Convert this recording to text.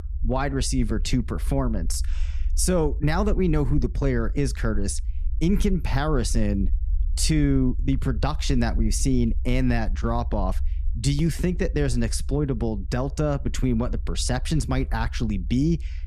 Wide receiver to performance. So now that we know who the player is, Curtis, in comparison to the production that we've seen and that drop off, do you think that there's an exploitable delta between what the perceptions might actually be